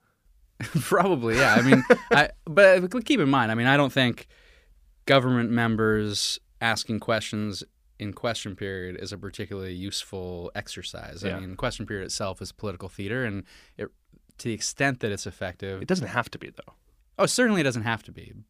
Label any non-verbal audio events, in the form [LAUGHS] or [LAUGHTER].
[LAUGHS] Probably, yeah. I mean, [LAUGHS] I, but keep in mind, I mean, I don't think government members asking questions in question period is a particularly useful exercise. Yeah. I mean, question period itself is political theater and it to the extent that it's effective. It doesn't have to be though. Oh, certainly it doesn't have to be,